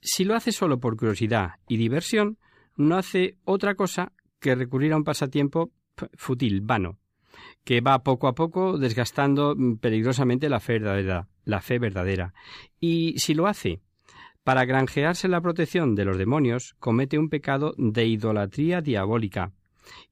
Si lo hace solo por curiosidad y diversión, no hace otra cosa que recurrir a un pasatiempo fútil, vano, que va poco a poco desgastando peligrosamente la fe verdadera. La fe verdadera. Y si lo hace para granjearse la protección de los demonios, comete un pecado de idolatría diabólica,